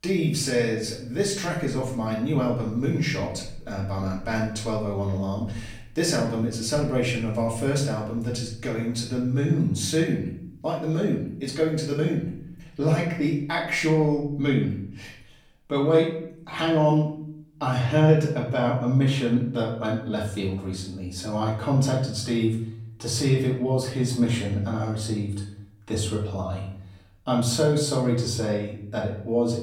says, this track is off my new album Moonshot uh, by my band 1201 Alarm. This album is a celebration of our first album that is going to the moon soon. Like the moon. It's going to the moon. Like the actual moon. But wait, hang on. I heard about a mission that went left field recently, so I contacted Steve to see if it was his mission, and I received this reply. I'm so sorry to say that it was